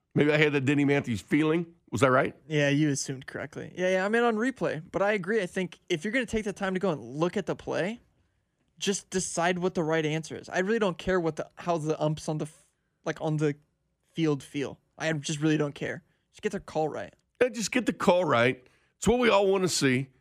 Maybe I had the Denny Manthys feeling. Was that right? Yeah, you assumed correctly. Yeah, yeah, I'm in mean on replay, but I agree. I think if you're going to take the time to go and look at the play, just decide what the right answer is. I really don't care what the how the umps on the like on the field feel. I just really don't care. Just get the call right. Yeah, just get the call right. It's what we all want to see.